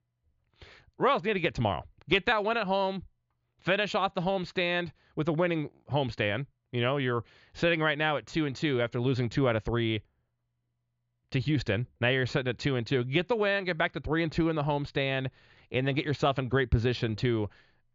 Royals need to get tomorrow. Get that win at home. Finish off the homestand with a winning homestand. You know, you're sitting right now at two and two after losing two out of three to Houston. Now you're sitting at two and two. Get the win, get back to three and two in the homestand, and then get yourself in great position to